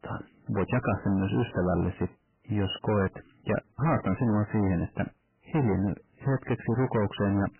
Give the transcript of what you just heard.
Voit jakaa sen myös ystävällesi, jos koet. Ja haastan sinua siihen, että hiljenny hetkeksi rukoukseen ja